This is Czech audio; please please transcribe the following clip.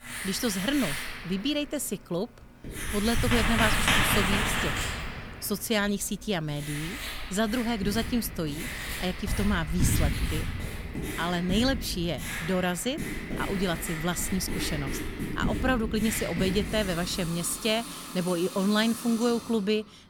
když to zhrnu, vybírejte si klub podle toho, jak na vás už působí z těch sociálních sítí a médií. Za druhé, kdo zatím stojí a jaký v tom má výsledky, ale nejlepší je dorazit a udělat si vlastní zkušenost. A opravdu klidně si obejděte ve vašem městě, nebo i online fungují kluby,